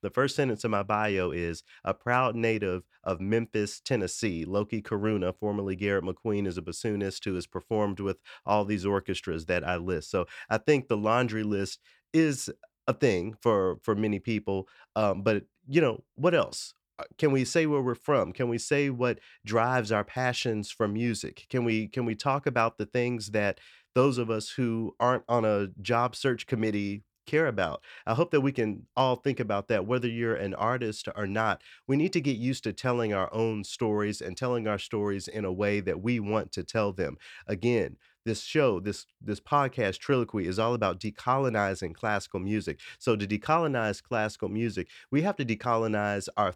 The first sentence of my bio is a proud native of Memphis, Tennessee. Loki Karuna, formerly Garrett McQueen, is a bassoonist who has performed with all these orchestras that I list. So I think the laundry list is a thing for, for many people. Um, but, you know, what else? can we say where we're from can we say what drives our passions for music can we can we talk about the things that those of us who aren't on a job search committee care about i hope that we can all think about that whether you're an artist or not we need to get used to telling our own stories and telling our stories in a way that we want to tell them again this show this, this podcast triloquy is all about decolonizing classical music so to decolonize classical music we have to decolonize our